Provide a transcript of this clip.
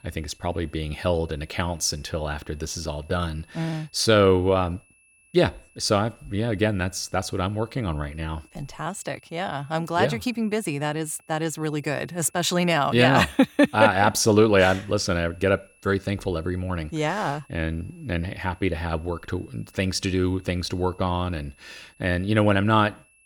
I think is probably being held in accounts until after this is all done. Mm-hmm. So, um, yeah. So I, yeah, again, that's, that's what I'm working on right now. Fantastic. Yeah. I'm glad yeah. you're keeping busy. That is, that is really good, especially now. Yeah. yeah. uh, absolutely. I listen, I get up very thankful every morning. Yeah. And, and happy to have work to, things to do, things to work on. And, and, you know, when I'm not,